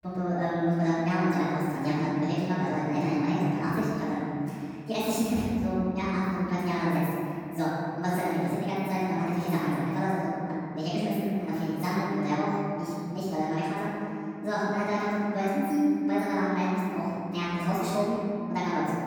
Punkt, ähm, muss man sagen, wir haben in unserem alten Haus 20 Jahre knapp gelebt, gehabt, Also, halt, meine Eltern eigentlich noch mal länger, seit 89. Ich habe dann die restlichen so, ja, acht, so 19 Jahre da besetzt. So. Und was ist halt natürlich passiert in der ganzen Zeit? Man ähm, hat natürlich viel Sachen angesammelt. Mein Vater ist auch so, hat wenig weggeschmissen, hat auch viel gesammelt. Meine Mutter ja auch. Ich nicht, ich war da immer Wegschmeißer. So, und dann hat er, kam so, die wollen jetzt umziehen, weil das aber haben, meine ein bisschen auch, naja, das rausgeschoben. Und da kam der Umzug.